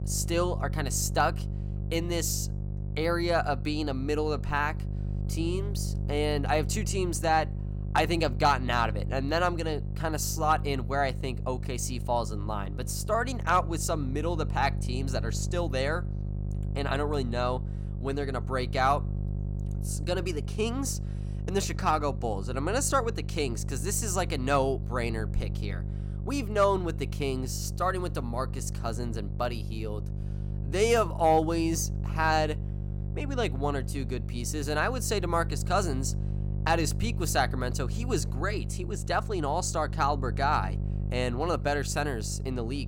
still are kind of stuck in this area of being a middle of the pack teams. And I have two teams that I think have gotten out of it. And then I'm going to kind of slot in where I think OKC falls in line. But starting out with some middle of the pack teams that are still there, and I don't really know when they're going to break out, it's going to be the Kings. And the Chicago Bulls. And I'm going to start with the Kings because this is like a no brainer pick here. We've known with the Kings, starting with Demarcus Cousins and Buddy Heald, they have always had maybe like one or two good pieces. And I would say Demarcus Cousins, at his peak with Sacramento, he was great. He was definitely an all star caliber guy and one of the better centers in the